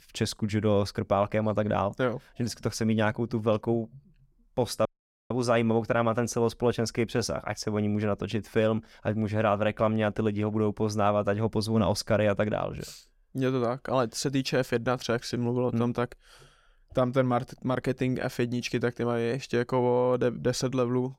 v Česku judo s krpálkem a tak dál. Že vždycky to chce mít nějakou tu velkou postavu zajímavou, která má ten celospolečenský přesah. Ať se o ní může natočit film, ať může hrát v reklamě a ty lidi ho budou poznávat, ať ho pozvou na Oscary a tak dál. Že? Je to tak, ale se týče F1, třeba si mluvil hmm. o tom, tak tam ten marketing F1, tak ty mají ještě jako 10 de- levelů